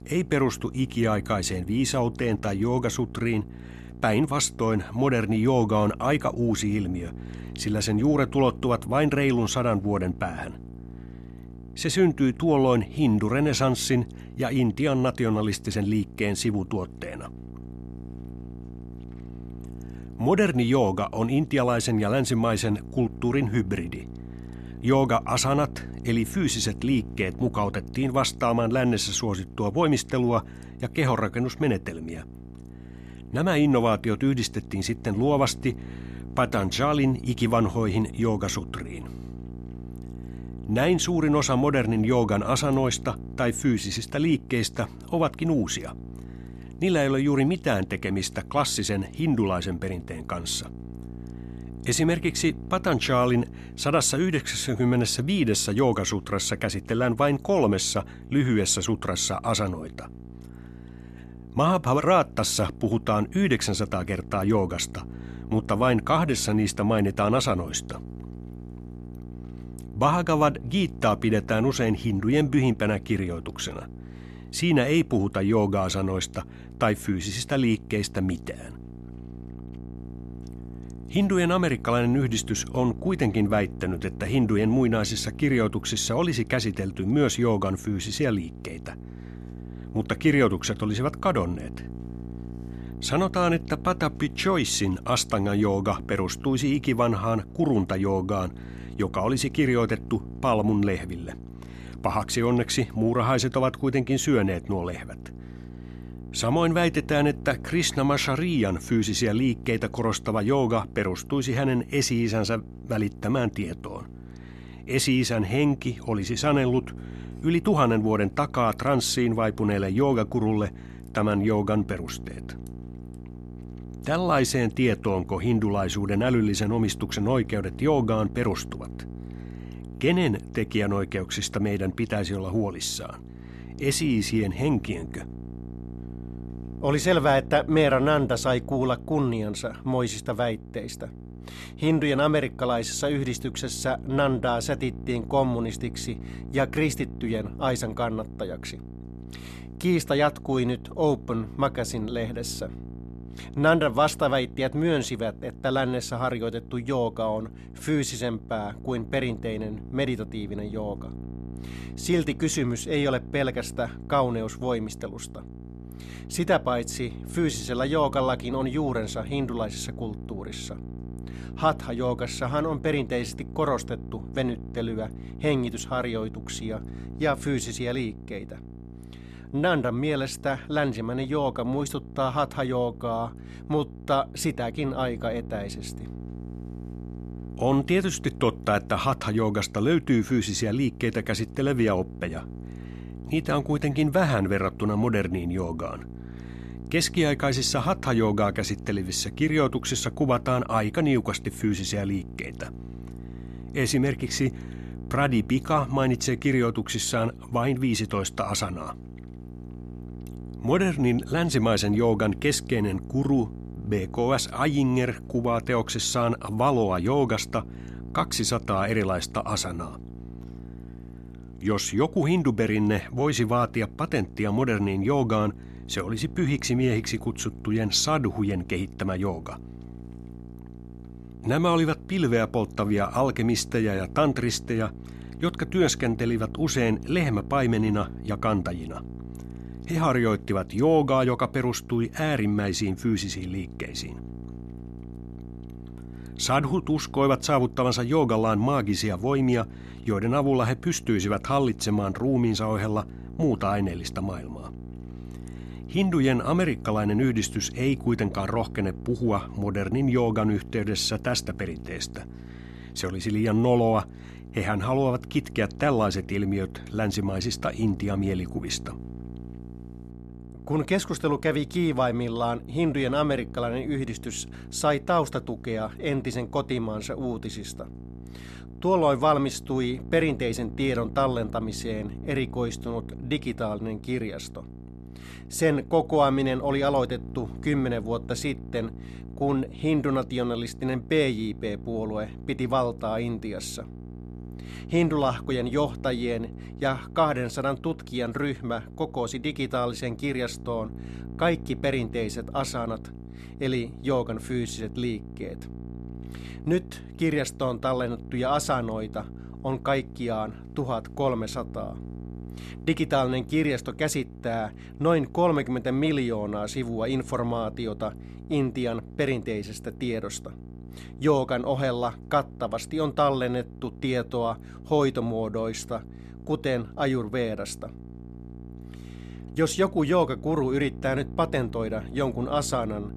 ei perustu ikiaikaiseen viisauteen tai joogasutriin. Päinvastoin moderni jooga on aika uusi ilmiö, sillä sen juuret ulottuvat vain reilun sadan vuoden päähän. Se syntyi tuolloin hindurenesanssin ja Intian nationalistisen liikkeen sivutuotteena. Moderni jooga on intialaisen ja länsimaisen kulttuurin hybridi. Jooga asanat eli fyysiset liikkeet mukautettiin vastaamaan lännessä suosittua voimistelua ja kehorakennusmenetelmiä. Nämä innovaatiot yhdistettiin sitten luovasti Patanjalin ikivanhoihin joogasutriin. Näin suurin osa modernin joogan asanoista tai fyysisistä liikkeistä ovatkin uusia. Niillä ei ole juuri mitään tekemistä klassisen hindulaisen perinteen kanssa. Esimerkiksi Patanchaalin 195. joogasutrassa käsitellään vain kolmessa lyhyessä sutrassa asanoita. Mahabharatassa puhutaan 900 kertaa joogasta, mutta vain kahdessa niistä mainitaan asanoista. Bahagavad kiittaa pidetään usein hindujen pyhimpänä kirjoituksena. Siinä ei puhuta joogaasanoista tai fyysisistä liikkeistä mitään. Hindujen amerikkalainen yhdistys on kuitenkin väittänyt, että hindujen muinaisissa kirjoituksissa olisi käsitelty myös joogan fyysisiä liikkeitä. Mutta kirjoitukset olisivat kadonneet. Sanotaan, että Patapi Choissin astanga jooga perustuisi ikivanhaan kuruntajoogaan, joka olisi kirjoitettu palmun lehville. Pahaksi onneksi muurahaiset ovat kuitenkin syöneet nuo lehvät. Samoin väitetään, että Krishna fyysisiä liikkeitä korostava jooga perustuisi hänen esi välittämään tietoon. esi henki olisi sanellut yli tuhannen vuoden takaa transsiin vaipuneelle joogakurulle tämän joogan perusteet. Tällaiseen tietoonko hindulaisuuden älyllisen omistuksen oikeudet joogaan perustuvat? Kenen tekijänoikeuksista meidän pitäisi olla huolissaan? Esiisien henkienkö oli selvää, että Meera Nanda sai kuulla kunniansa moisista väitteistä. Hindujen amerikkalaisessa yhdistyksessä Nandaa sätittiin kommunistiksi ja kristittyjen aisan kannattajaksi. Kiista jatkui nyt Open Magazine-lehdessä. Nandan vastaväittäjät myönsivät, että lännessä harjoitettu jooga on fyysisempää kuin perinteinen meditatiivinen jooga. Silti kysymys ei ole pelkästä kauneusvoimistelusta. Sitä paitsi fyysisellä joogallakin on juurensa hindulaisessa kulttuurissa. Hatha-joogassahan on perinteisesti korostettu venyttelyä, hengitysharjoituksia ja fyysisiä liikkeitä. Nandan mielestä länsimäinen jooga muistuttaa hatha-joogaa, mutta sitäkin aika etäisesti. On tietysti totta, että hatha-joogasta löytyy fyysisiä liikkeitä käsitteleviä oppeja. Niitä on kuitenkin vähän verrattuna moderniin joogaan. Keskiaikaisissa hatha-joogaa käsittelevissä kirjoituksissa kuvataan aika niukasti fyysisiä liikkeitä. Esimerkiksi Pradipika mainitsee kirjoituksissaan vain 15 asanaa. Modernin länsimaisen joogan keskeinen kuru BKS Ajinger kuvaa teoksessaan valoa joogasta 200 erilaista asanaa. Jos joku hinduberinne voisi vaatia patenttia moderniin joogaan, se olisi pyhiksi miehiksi kutsuttujen sadhujen kehittämä jooga. Nämä olivat pilveä polttavia alkemisteja ja tantristeja, jotka työskentelivät usein lehmäpaimenina ja kantajina. He harjoittivat joogaa, joka perustui äärimmäisiin fyysisiin liikkeisiin. Sadhut uskoivat saavuttavansa joogallaan maagisia voimia, joiden avulla he pystyisivät hallitsemaan ruumiinsa ohella muuta aineellista maailmaa. Hindujen amerikkalainen yhdistys ei kuitenkaan rohkene puhua modernin joogan yhteydessä tästä perinteestä. Se olisi liian noloa, hehän haluavat kitkeä tällaiset ilmiöt länsimaisista intiamielikuvista. Kun keskustelu kävi kiivaimillaan, hindujen amerikkalainen yhdistys sai taustatukea entisen kotimaansa uutisista. Tuolloin valmistui perinteisen tiedon tallentamiseen erikoistunut digitaalinen kirjasto. Sen kokoaminen oli aloitettu kymmenen vuotta sitten, kun hindunationalistinen BJP-puolue piti valtaa Intiassa. Hindulahkojen johtajien ja 200 tutkijan ryhmä kokosi digitaaliseen kirjastoon kaikki perinteiset asanat, eli Joukan fyysiset liikkeet. Nyt kirjastoon tallennettuja asanoita on kaikkiaan 1300. Digitaalinen kirjasto käsittää noin 30 miljoonaa sivua informaatiota Intian perinteisestä tiedosta. Joukan ohella kattavasti on tallennettu tietoa hoitomuodoista, kuten ajurveedasta. Jos joku joukakuru yrittää nyt patentoida jonkun asanan,